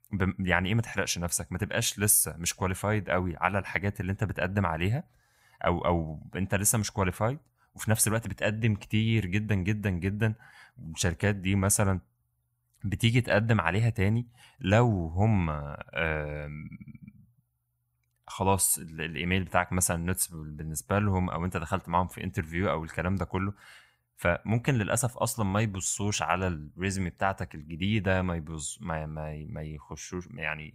يعني ايه ما تحرقش نفسك ما تبقاش لسه مش كواليفايد قوي على الحاجات اللي انت بتقدم عليها او او انت لسه مش كواليفايد وفي نفس الوقت بتقدم كتير جدا جدا جدا شركات دي مثلا بتيجي تقدم عليها تاني لو هم آه خلاص الايميل بتاعك مثلا نوتس بالنسبه لهم او انت دخلت معاهم في انترفيو او الكلام ده كله فممكن للاسف اصلا ما يبصوش على الريزم بتاعتك الجديده ما, يبص ما ما ما يخشوش يعني